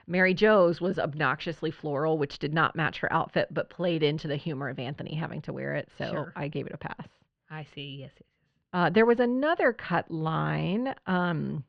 Mary Jo's was obnoxiously floral, which did not match her outfit, but played into the humor of Anthony having to wear it. So, sure. I gave it a pass. I see. Yes, yes. Uh, there was another cut line um,